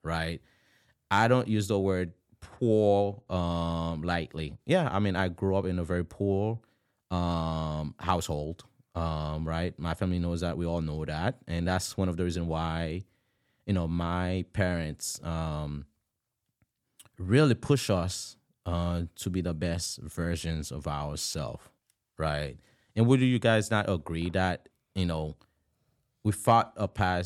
Right, I don't use the word poor um lightly yeah i mean i grew up in a very poor um household um right my family knows that we all know that and that's one of the reason why you know my parents um really push us uh to be the best versions of ourselves, right and would you guys not agree that you know we fought a